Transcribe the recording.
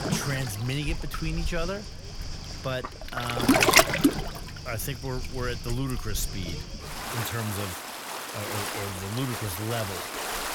transmitting it between each other, but um, I think we're we're at the ludicrous speed in terms of or or the ludicrous level